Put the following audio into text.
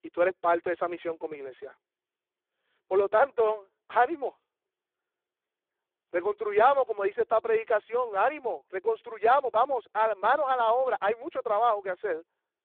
Y tú eres parte de esa misión como iglesia. Por lo tanto. Ánimo, reconstruyamos, como dice esta predicación. Ánimo, reconstruyamos, vamos, manos a la obra. Hay mucho trabajo que hacer,